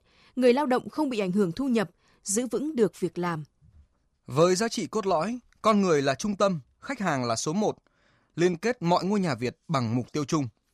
người lao động không bị ảnh hưởng thu nhập, giữ vững được việc làm. Với giá trị cốt lõi, con người là trung tâm, khách hàng là số một, liên kết mọi ngôi nhà Việt bằng mục tiêu chung.